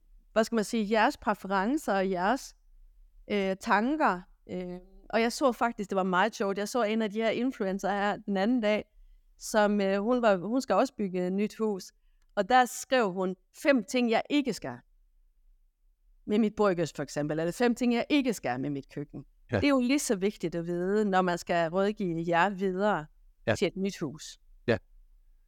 hvad skal man sige, jeres præferencer og jeres øh, tanker. Øh, og jeg så faktisk, det var meget sjovt, jeg så en af de her influencer her den anden dag, som øh, hun, var, hun skal også bygge et nyt hus, og der skrev hun fem ting, jeg ikke skal med mit burgers, for eksempel. Eller fem ting, jeg ikke skal med mit køkken. Ja. Det er jo lige så vigtigt at vide, når man skal rådgive jer videre ja. til et nyt hus. Ja,